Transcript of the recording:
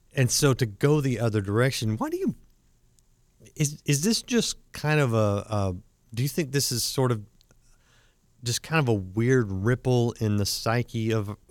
And so to go the other direction, why do you? Is is this just kind of a? Uh, do you think this is sort of just kind of a weird ripple in the psyche of